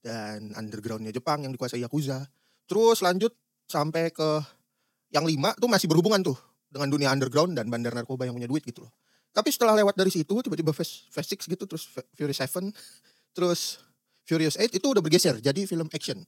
dan undergroundnya Jepang yang dikuasai yakuza. Terus lanjut sampai ke yang lima tuh masih berhubungan tuh dengan dunia underground dan bandar narkoba yang punya duit gitu loh. Tapi setelah lewat dari situ tiba-tiba face face six gitu terus Fury Seven terus Furious Eight itu udah bergeser jadi film action